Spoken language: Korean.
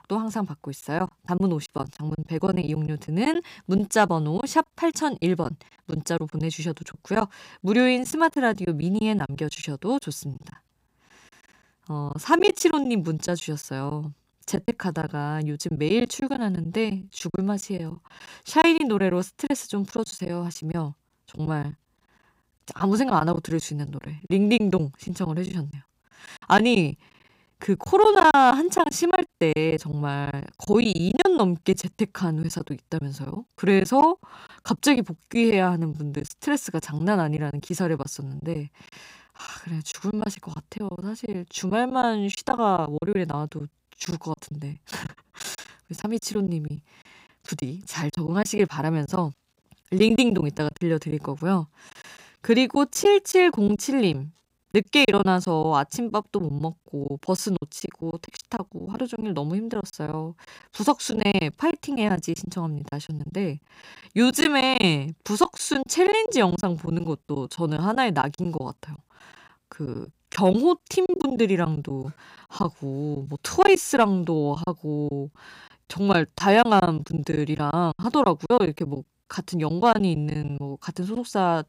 항상 받고 있어요. 단문 50원, 장문 100원의 이용료 드는 문자번호, 샵 8001번. 문자로 보내주셔도 좋고요. 무료인 스마트라디오 미니에 남겨주셔도 좋습니다. 어, 327호님 문자 주셨어요. 재택하다가 요즘 매일 출근하는데 죽을 맛이에요. 샤이니 노래로 스트레스 좀 풀어주세요. 하시며, 정말, 아무 생각 안 하고 들을 수 있는 노래. 링링동! 신청을 해주셨네요. 아니, 그 코로나 한창 심할 때 정말 거의 2년 넘게 재택한 회사도 있다면서요? 그래서 갑자기 복귀해야 하는 분들 스트레스가 장난 아니라는 기사를 봤었는데, 아 그래, 죽을 맛일 것 같아요. 사실 주말만 쉬다가 월요일에 나와도 죽을 것 같은데. 3275님이 부디 잘 적응하시길 바라면서 링딩동 이다가 들려드릴 거고요. 그리고 7707님. 늦게 일어나서 아침밥도 못 먹고 버스 놓치고 택시 타고 하루 종일 너무 힘들었어요. 부석순에 파이팅 해야지 신청합니다 하셨는데 요즘에 부석순 챌린지 영상 보는 것도 저는 하나의 낙인 것 같아요. 그 경호 팀 분들이랑도 하고 뭐 트와이스랑도 하고 정말 다양한 분들이랑 하더라고요. 이렇게 뭐 같은 연관이 있는 뭐 같은 소속사